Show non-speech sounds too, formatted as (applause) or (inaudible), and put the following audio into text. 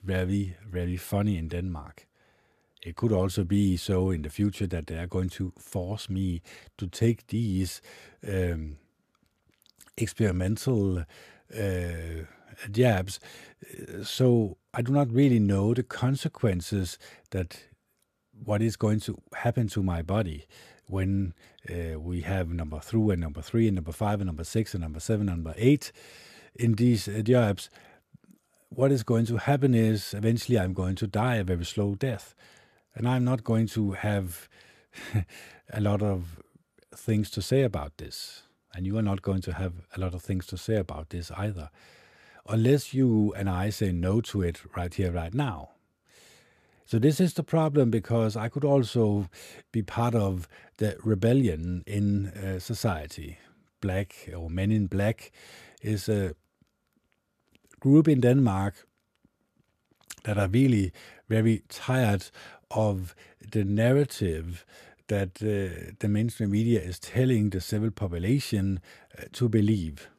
very, very funny in Denmark. It could also be so in the future that they are going to force me to take these um, experimental uh, jabs. So i do not really know the consequences that what is going to happen to my body when uh, we have number three and number three and number five and number six and number seven and number eight in these jobs. what is going to happen is eventually i'm going to die a very slow death and i'm not going to have (laughs) a lot of things to say about this. and you are not going to have a lot of things to say about this either. Unless you and I say no to it right here, right now. So, this is the problem because I could also be part of the rebellion in uh, society. Black or Men in Black is a group in Denmark that are really very tired of the narrative that uh, the mainstream media is telling the civil population uh, to believe.